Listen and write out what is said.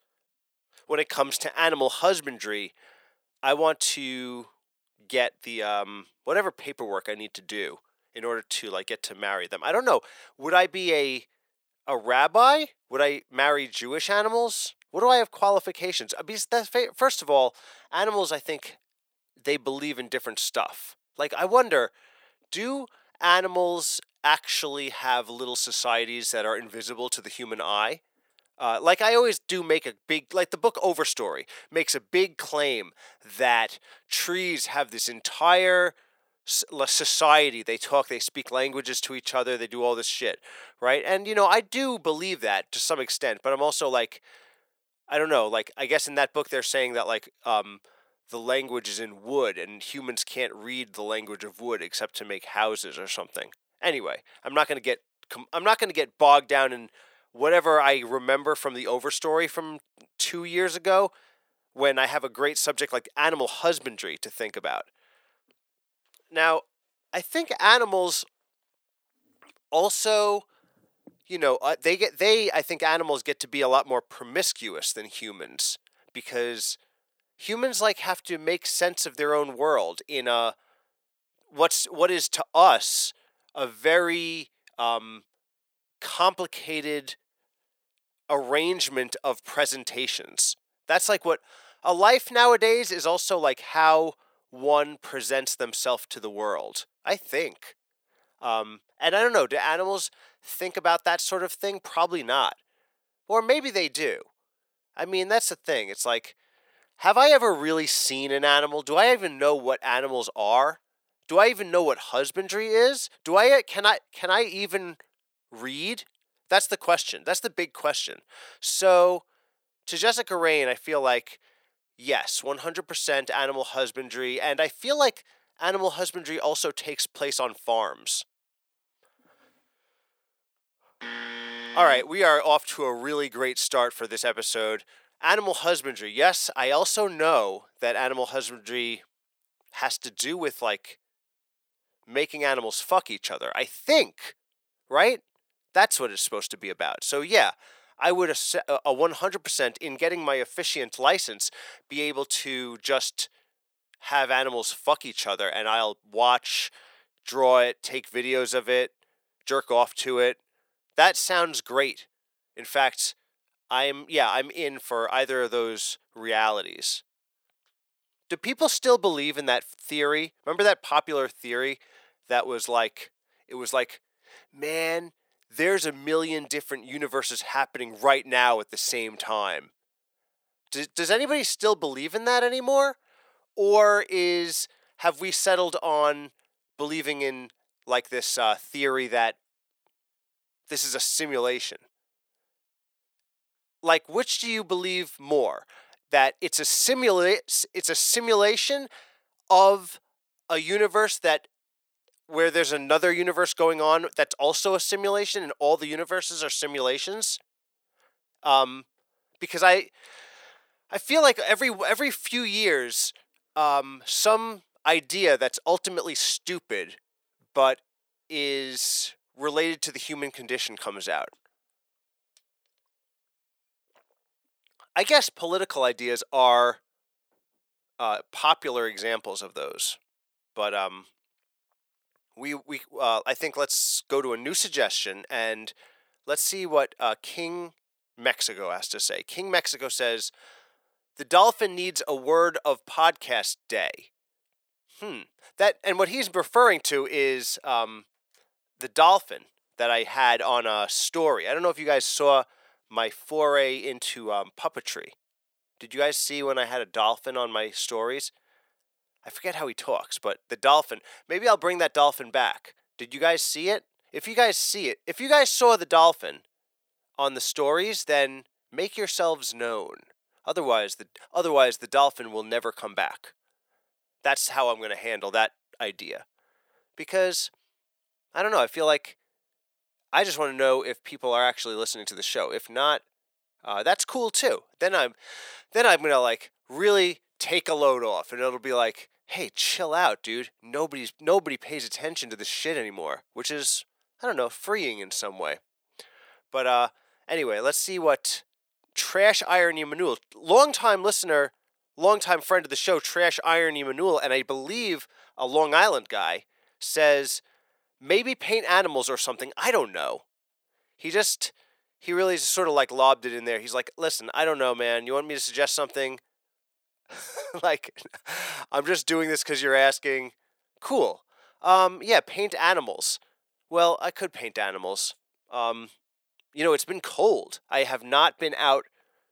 when it comes to animal husbandry i want to get the um whatever paperwork i need to do in order to like get to marry them i don't know would i be a a rabbi would i marry jewish animals what do i have qualifications first of all animals i think they believe in different stuff like i wonder do animals actually have little societies that are invisible to the human eye uh, like i always do make a big like the book overstory makes a big claim that trees have this entire society they talk they speak languages to each other they do all this shit right and you know i do believe that to some extent but i'm also like i don't know like i guess in that book they're saying that like um the language is in wood and humans can't read the language of wood except to make houses or something anyway i'm not going to get com- i'm not going to get bogged down in whatever i remember from the overstory from 2 years ago when i have a great subject like animal husbandry to think about now i think animals also you know uh, they get they i think animals get to be a lot more promiscuous than humans because Humans like have to make sense of their own world in a what's what is to us a very um, complicated arrangement of presentations. That's like what a life nowadays is also like how one presents themselves to the world. I think. Um and I don't know, do animals think about that sort of thing? Probably not. Or maybe they do. I mean, that's the thing. It's like have I ever really seen an animal? Do I even know what animals are? Do I even know what husbandry is? Do I can I can I even read? That's the question. That's the big question. So, to Jessica Rain, I feel like yes, one hundred percent animal husbandry, and I feel like animal husbandry also takes place on farms. Mm. All right, we are off to a really great start for this episode. Animal husbandry, yes. I also know that animal husbandry has to do with like making animals fuck each other. I think, right? That's what it's supposed to be about. So yeah, I would a one hundred percent in getting my officiant license be able to just have animals fuck each other, and I'll watch, draw it, take videos of it, jerk off to it. That sounds great. In fact i'm yeah i'm in for either of those realities do people still believe in that theory remember that popular theory that was like it was like man there's a million different universes happening right now at the same time does, does anybody still believe in that anymore or is have we settled on believing in like this uh, theory that this is a simulation like which do you believe more that it's a simulate it's a simulation of a universe that where there's another universe going on that's also a simulation and all the universes are simulations um because i i feel like every every few years um some idea that's ultimately stupid but is related to the human condition comes out I guess political ideas are uh, popular examples of those, but um, we we uh, I think let's go to a new suggestion and let's see what uh, King Mexico has to say. King Mexico says the dolphin needs a word of podcast day. Hmm. That and what he's referring to is um, the dolphin that I had on a story. I don't know if you guys saw. My foray into um, puppetry. Did you guys see when I had a dolphin on my stories? I forget how he talks, but the dolphin. Maybe I'll bring that dolphin back. Did you guys see it? If you guys see it, if you guys saw the dolphin on the stories, then make yourselves known. Otherwise, the, otherwise the dolphin will never come back. That's how I'm going to handle that idea, because I don't know. I feel like. I just want to know if people are actually listening to the show. If not, uh, that's cool too. Then I'm, then I'm gonna like really take a load off, and it'll be like, hey, chill out, dude. Nobody's nobody pays attention to this shit anymore, which is I don't know, freeing in some way. But uh anyway, let's see what Trash Irony Manuel, longtime listener, longtime friend of the show, Trash Irony Manuel, and I believe a Long Island guy says maybe paint animals or something i don't know he just he really just sort of like lobbed it in there he's like listen i don't know man you want me to suggest something like i'm just doing this cuz you're asking cool um yeah paint animals well i could paint animals um you know it's been cold i have not been out